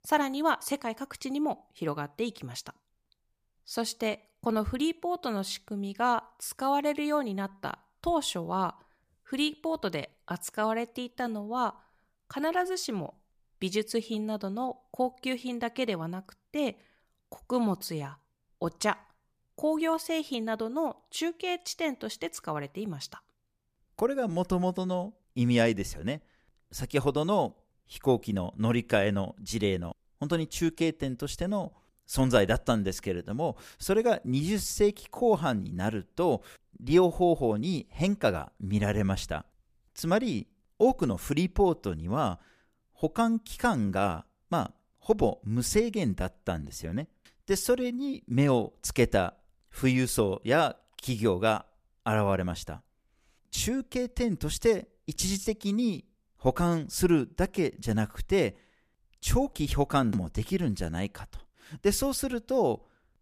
さらには世界各地にも広がっていきましたそしてこのフリーポートの仕組みが使われるようになった当初はフリーポートで扱われていたのは必ずしも美術品などの高級品だけではなくて、穀物やお茶、工業製品などの中継地点として使われていました。これが元々の意味合いですよね。先ほどの飛行機の乗り換えの事例の、本当に中継点としての存在だったんですけれども、それが20世紀後半になると、利用方法に変化が見られました。つまり、多くのフリーポートには、保管期間が、まあ、ほぼ無制限だったんですよね。でそれに目をつけた富裕層や企業が現れました中継店として一時的に保管するだけじゃなくて長期保管もできるんじゃないかとでそうすると